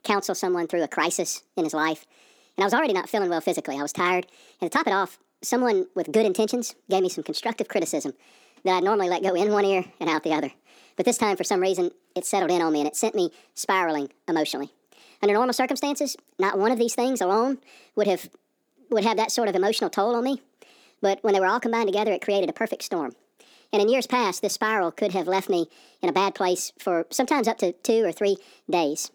counsel someone through a crisis in his life. And I was already not feeling well physically. I was tired. And to top it off, someone with good intentions gave me some constructive criticism that I'd normally let go in one ear and out the other. But this time, for some reason, it settled in on me and it sent me spiraling emotionally. Under normal circumstances, not one of these things alone would have, would have that sort of emotional toll on me. But when they were all combined together, it created a perfect storm. And in years past, this spiral could have left me in a bad place for sometimes up to two or three days.